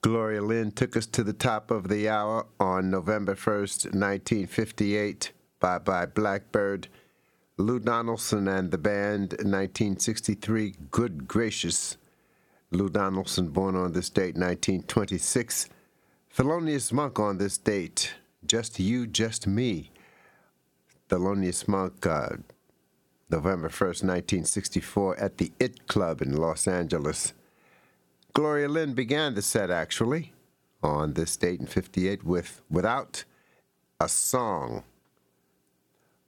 Gloria Lynn took us to the top of the hour on November 1st, 1958. Bye bye, Blackbird. Lou Donaldson and the band, 1963. Good gracious. Lou Donaldson, born on this date, 1926. Thelonious Monk on this date. Just you, just me. Thelonious Monk. Uh, november 1st 1964 at the it club in los angeles gloria lynn began the set actually on this date in 58 with, without a song